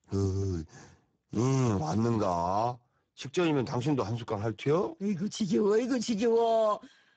응 음, 왔는가 식전이면 당신도 한 숟갈 할투 아이고 지겨워, 아이고 지겨워.